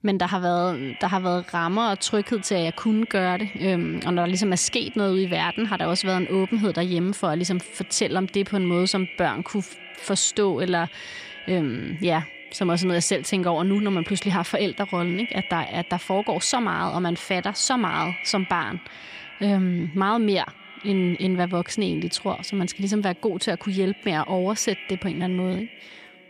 men der har, været, der har været rammer og tryghed til, at jeg kunne gøre det, øhm, og når der ligesom er sket noget ude i verden, har der også været en åbenhed derhjemme for at ligesom fortælle om det på en måde, som børn kunne f- forstå, eller øhm, ja, som også er noget, jeg selv tænker over nu, når man pludselig har forældrerollen, ikke? At, der, at der foregår så meget, og man fatter så meget som barn. Øhm, meget mere, end, end hvad voksne egentlig tror. Så man skal ligesom være god til at kunne hjælpe med at oversætte det på en eller anden måde, ikke?